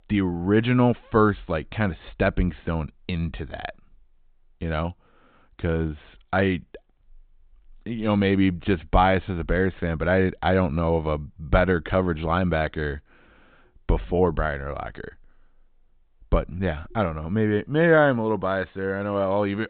the original first like kind of stepping stone into that. You know? Cause I you know, maybe just biased as a Bears fan, but I d I don't know of a better coverage linebacker before Brian Erlacher. But yeah, I don't know. Maybe maybe I'm a little biased there. I know all you